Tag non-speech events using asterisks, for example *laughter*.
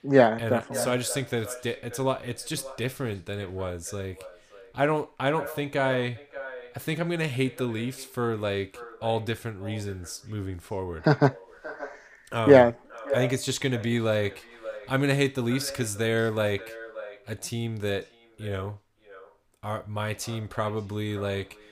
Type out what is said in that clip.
yeah and definitely. so i just think that it's di- it's a lot it's just different than it was like i don't i don't think i i think i'm gonna hate the leafs for like all different reasons moving forward *laughs* um, yeah i think it's just gonna be like i'm gonna hate the leafs because they're like a team that you know our, my team probably like